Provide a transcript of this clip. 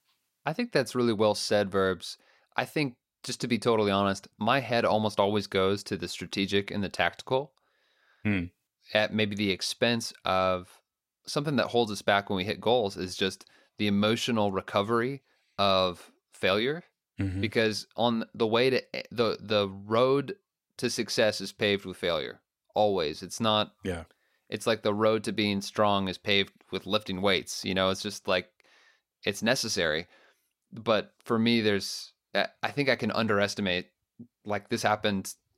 I think that's really well said, verbs. I think just to be totally honest, my head almost always goes to the strategic and the tactical, hmm. at maybe the expense of something that holds us back when we hit goals is just the emotional recovery of failure, mm-hmm. because on the way to the the road to success is paved with failure. Always, it's not. Yeah, it's like the road to being strong is paved with lifting weights. You know, it's just like it's necessary but for me there's i think i can underestimate like this happened